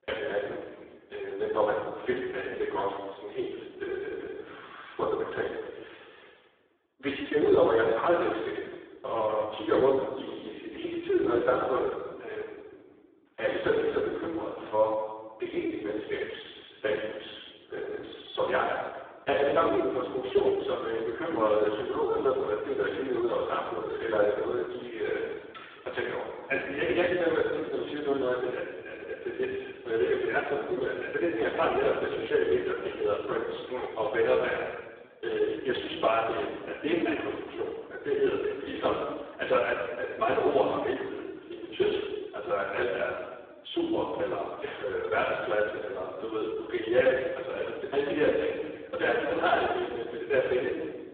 af den anden, øh, men hvor man vil den anden det godt, sådan helt øh, fundamentalt. Hvis I ser ud over jeres eget venskab og kigger rundt i, i tiden og i samfundet, øh, er I så lige så bekymret for det egentlige venskabsstatus, øh, som jeg er? er? Er det bare min konstruktion som en bekymret psykolog, der sidder på universitetet og kigger ud over samfundet, eller er det noget i... Øh, har tænkt over. Altså, jeg, jeg kan glæde mig når du siger på den måde, at det at, at, at er lidt, og jeg ved ikke om det er sådan at Det lidt hænger sandt netop med sociale medier, at det hedder friends mm. og venner der. Øh, jeg synes bare, at det, at det er en konstruktion, at det hedder det, ligesom, altså, at, at mange ord har mistet sin betydning. Altså at alt er super eller øh, verdensklasse eller du ved du er genial, altså altså alle de der ting. Og der altså, sådan har jeg det med, med, med det der venne